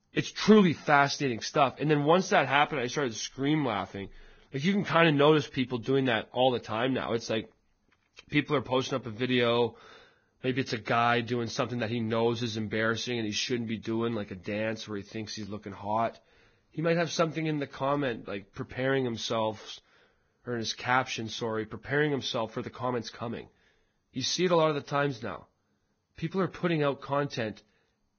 It's truly fascinating stuff and then once that happened I started scream laughing like you can kind of notice people doing that all the time now. It's like people are posting up a video maybe it's a guy doing something that he knows is embarrassing and he shouldn't be doing like a dance where he thinks he's looking hot. He might have something in the comment like preparing himself or in his caption sorry preparing himself for the comments coming. You see it a lot of the times now. People are putting out content